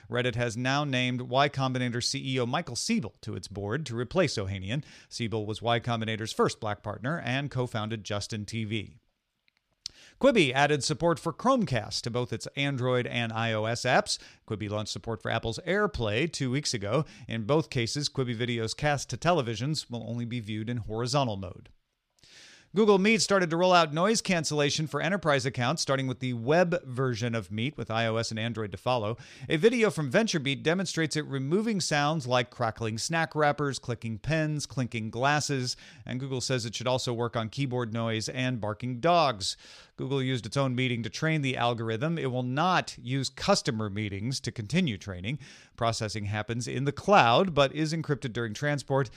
Reddit has now named Y Combinator CEO Michael Siebel to its board to replace Ohanian. Siebel was Y Combinator's first black partner and co founded Justin TV. Quibi added support for Chromecast to both its Android and iOS apps. Quibi launched support for Apple's AirPlay two weeks ago. In both cases, Quibi Video's cast to televisions will only be viewed in horizontal mode. Google Meet started to roll out noise cancellation for enterprise accounts, starting with the web version of Meet with iOS and Android to follow. A video from VentureBeat demonstrates it removing sounds like crackling snack wrappers, clicking pens, clinking glasses, and Google says it should also work on keyboard noise and barking dogs. Google used its own meeting to train the algorithm. It will not use customer meetings to continue training. Processing happens in the cloud but is encrypted during transport,